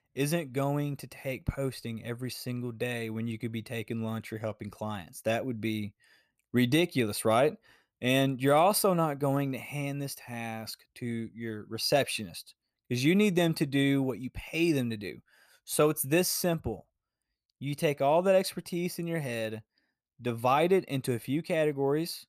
isn't going to take posting every single day when you could be taking lunch or helping clients. That would be ridiculous, right? And you're also not going to hand this task to your receptionist because you need them to do what you pay them to do. So it's this simple. You take all that expertise in your head, divide it into a few categories,